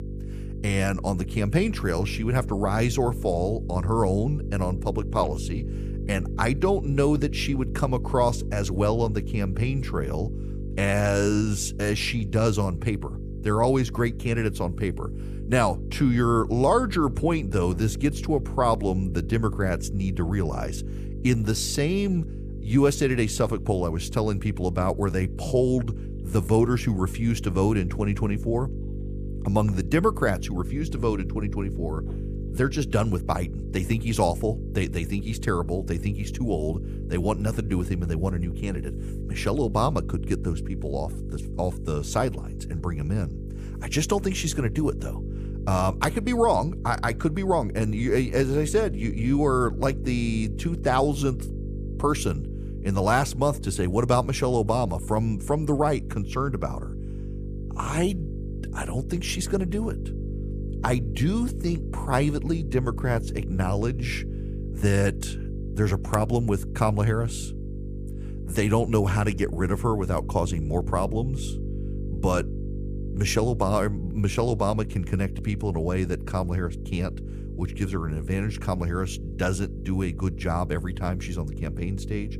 And on the campaign trail, she would have to rise or fall on her own and on public policy. And I don't know that she would come across as well on the campaign trail as as she does on paper. They're always great candidates on paper. Now, to your larger point, though, this gets to a problem the Democrats need to realize. In the same USA Today Suffolk poll I was telling people about where they polled the voters who refused to vote in 2024 among the democrats who refuse to vote in 2024 they're just done with biden they think he's awful they they think he's terrible they think he's too old they want nothing to do with him and they want a new candidate michelle obama could get those people off the off the sidelines and bring him in i just don't think she's going to do it though um, i could be wrong i, I could be wrong and you, as i said you you were like the 2000th person in the last month to say what about michelle obama from from the right concerned about her i I don't think she's going to do it. I do think privately, Democrats acknowledge that there's a problem with Kamala Harris. They don't know how to get rid of her without causing more problems. But Michelle Obama, or Michelle Obama can connect to people in a way that Kamala Harris can't, which gives her an advantage. Kamala Harris doesn't do a good job every time she's on the campaign stage,